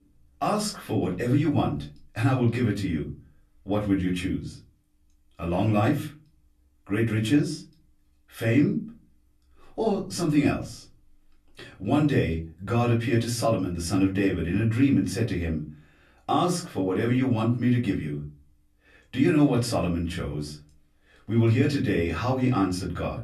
Ask for whatever you want and I will give it to you, what would you choose? A long life? Great riches? Fame? Or something else. One day God appeared to Solomon the son of David in a dream and said to him, Ask for whatever you want me to give you. Do you know what Solomon chose? We will hear today how he answered